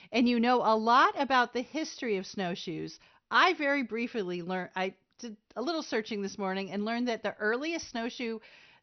and you know a lot about the history of snowshoes i very briefly learned i did a little searching this morning and learned that the earliest snowshoe